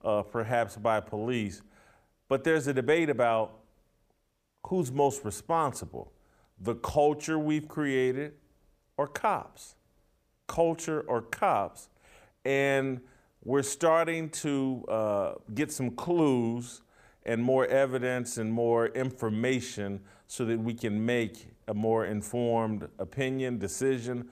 uh, perhaps by police. But there's a debate about. Who's most responsible, the culture we've created or cops? Culture or cops? And we're starting to uh, get some clues and more evidence and more information so that we can make a more informed opinion, decision